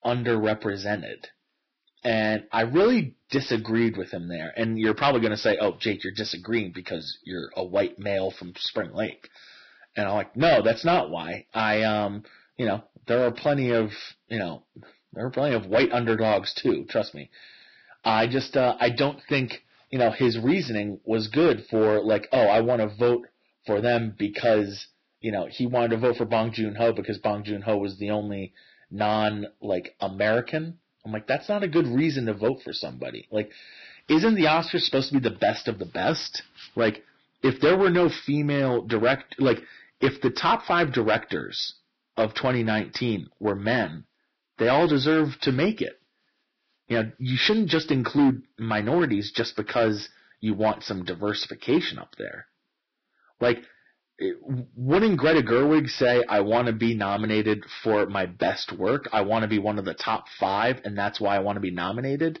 underrepresented. And I really disagreed with him there. And you're probably going to say, "Oh, Jake, you're disagreeing because you're a white male from Spring Lake." and i'm like no that's not why i um you know there are plenty of you know there are plenty of white underdogs too trust me i just uh i don't think you know his reasoning was good for like oh i want to vote for them because you know he wanted to vote for bong jun ho because bong jun ho was the only non like american i'm like that's not a good reason to vote for somebody like isn't the oscar supposed to be the best of the best like if there were no female direct like if the top five directors of 2019 were men, they all deserve to make it. You know, you shouldn't just include minorities just because you want some diversification up there. Like, wouldn't Greta Gerwig say, I want to be nominated for my best work? I want to be one of the top five, and that's why I want to be nominated.